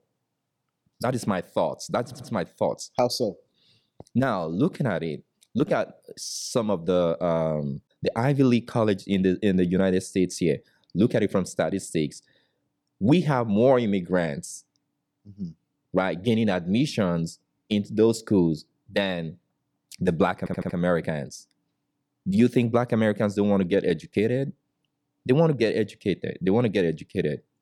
That is my thoughts. That's my thoughts. How so? Now, looking at it, look at some of the um, the Ivy League college in the in the United States here. Look at it from statistics. We have more immigrants, Mm -hmm. right, gaining admissions into those schools than the Black Americans. Do you think Black Americans don't want to get educated? They want to get educated. They want to get educated,